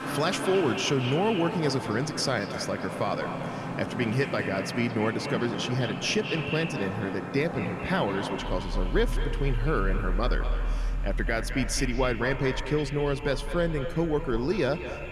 Flash Forwards show Nora working as a forensic scientist like her father. After being hit by Godspeed, Nora discovers that she had a chip implanted in her that dampened her powers, which causes a rift between her and her mother. After Godspeed’s citywide rampage kills Nora’s best friend and co-worker Leah,